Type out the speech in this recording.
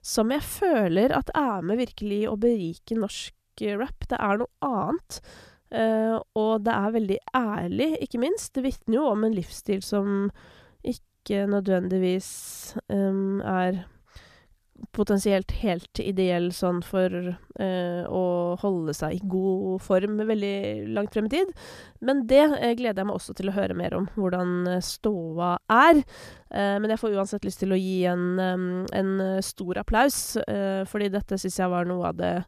som jeg føler at er med virkelig å berike norsk rapp. Det er noe annet. Eh, og det er veldig ærlig, ikke minst. Det vitner jo om en livsstil som ikke nødvendigvis eh, er Potensielt helt ideell sånn for eh, å holde seg i god form veldig langt frem i tid. Men det eh, gleder jeg meg også til å høre mer om hvordan ståa er. Eh, men jeg får uansett lyst til å gi en En, en stor applaus. Eh, fordi dette syns jeg var noe av det